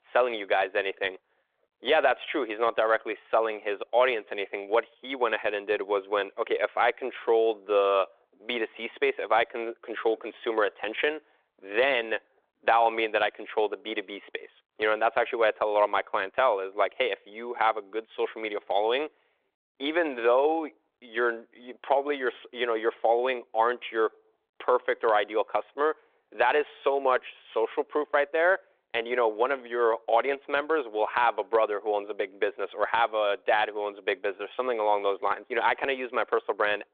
selling you guys anything. Yeah, that's true. He's not directly selling his audience anything. What he went ahead and did was when, okay, if I control the B2C space, if I can control consumer attention, then that will mean that I control the B2B space, you know, and that's actually what I tell a lot of my clientele is like, Hey, if you have a good social media following, even though you're you, probably your you know your following aren't your perfect or ideal customer that is so much social proof right there and you know one of your audience members will have a brother who owns a big business or have a dad who owns a big business or something along those lines you know i kind of use my personal brand